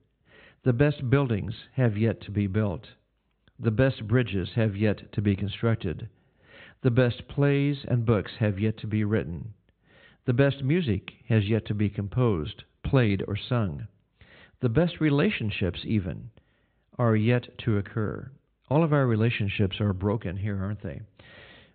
The best buildings have yet to be built. The best bridges have yet to be constructed. The best plays and books have yet to be written. The best music has yet to be composed, played, or sung. The best relationships even are yet to occur. All of our relationships are broken here, aren't they?